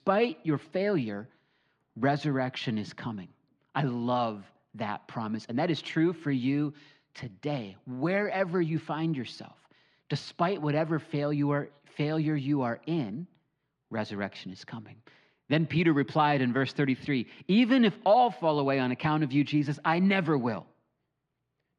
your failure resurrection is coming i love that promise and that is true for you today wherever you find yourself despite whatever failure, failure you are in Resurrection is coming. Then Peter replied in verse 33 Even if all fall away on account of you, Jesus, I never will.